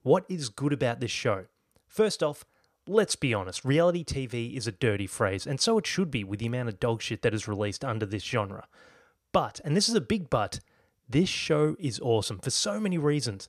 What is good about this show? First off, let's be honest, reality TV is a dirty phrase, and so it should be with the amount of dog shit that is released under this genre. But, and this is a big but, this show is awesome for so many reasons.